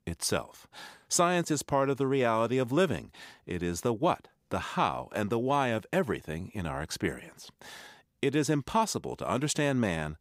itself science is part of the reality of living it is the what the how and the why of everything in our experience it is impossible to understand man